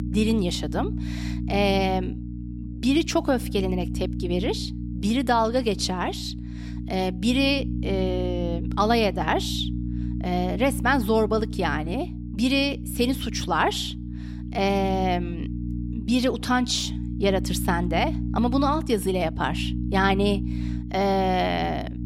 derin yaşadım. Biri çok öfkelenerek tepki verir. Biri dalga geçer. Biri alay eder. Resmen zorbalık yani biri seni suçlar biri utanç yaratır sende ama bunu altyazıyla yapar yani